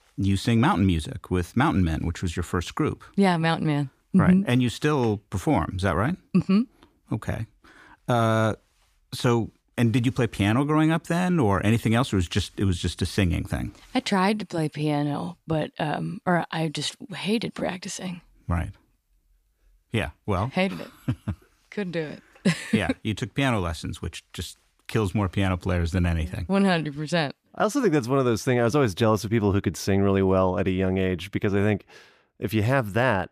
you sing mountain music with Mountain Men, which was your first group. Yeah, Mountain Men. Right, mm-hmm. and you still perform. Is that right? mm Hmm. Okay. Uh, so, and did you play piano growing up then, or anything else, or it was just it was just a singing thing? I tried to play piano, but um, or I just hated practicing. Right. Yeah. Well. Hated it. Couldn't do it. yeah, you took piano lessons, which just kills more piano players than anything. One hundred percent. I also think that's one of those things. I was always jealous of people who could sing really well at a young age because I think if you have that,